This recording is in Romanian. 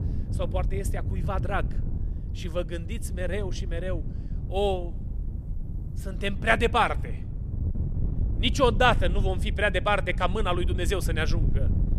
sau poate este a cuiva drag și vă gândiți mereu și mereu, o, suntem prea departe Niciodată nu vom fi prea departe ca mâna lui Dumnezeu să ne ajungă.